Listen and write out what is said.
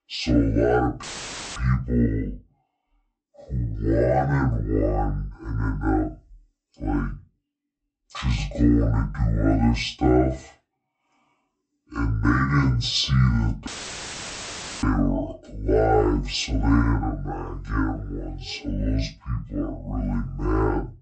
so a lot of people who wanted one ended up Like just going to do other stuff and they didn't see that they were live, so they ended up not getting one. So those people are really mad.